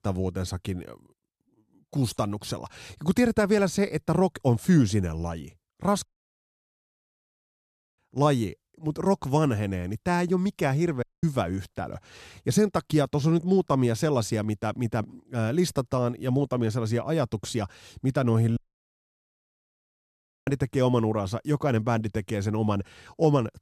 kustannuksella. Ja kun tiedetään vielä se, että rock on fyysinen laji, Raskas laji, mutta rock vanhenee, niin tämä ei ole mikään hirveän hyvä yhtälö. Ja sen takia tuossa on nyt muutamia sellaisia, mitä, mitä listataan ja muutamia sellaisia ajatuksia, mitä noihin bändi tekee oman uransa, jokainen bändi tekee sen oman, oman